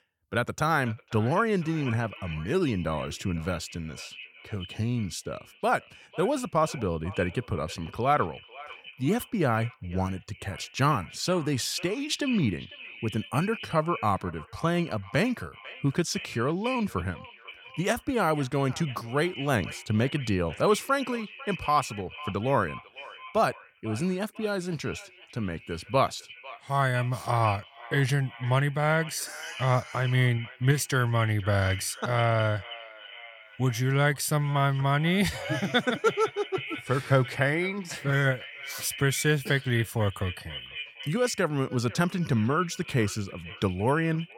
But at the time, DeLorean didn't even have a million dollars to invest in this cocaine stuff. But there was the possibility that he could put up some collateral. The FBI wanted to catch John, so they staged a meeting with an undercover operative playing a banker who could secure a loan for him. The FBI was going to great lengths to make a deal that was frankly impossible for DeLorean. But it was in the FBI's interest to make this bust. Hi, I'm uh, Agent Moneybags. Uh, I mean, Mr. Moneybags. Uh, would you like some of my money? for cocaine? For, specifically for cocaine. The US government was attempting to merge the cases of DeLorean